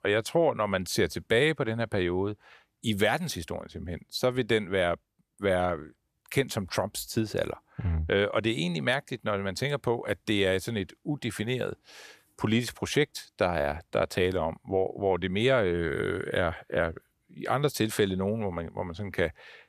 Og jeg tror, når man ser tilbage på den her periode i verdenshistorien simpelthen, så vil den være, være kendt som Trumps tidsalder. Mm. Øh, og det er egentlig mærkeligt, når man tænker på, at det er sådan et udefineret politisk projekt, der er der er tale om, hvor, hvor det mere øh, er, er i andre tilfælde nogen, hvor man, hvor man sådan kan